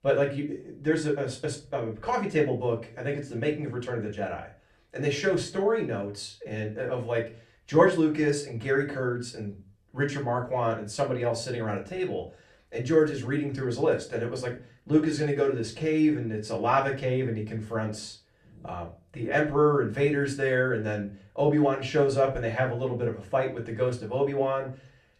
but like you, there's a, a, a, a coffee table book. I think it's the making of Return of the Jedi and they show story notes and of like, George Lucas and Gary Kurtz and Richard Marquand and somebody else sitting around a table. And George is reading through his list. And it was like Luke is going to go to this cave and it's a lava cave and he confronts uh, the Emperor and Vader's there. And then Obi-Wan shows up and they have a little bit of a fight with the ghost of Obi-Wan.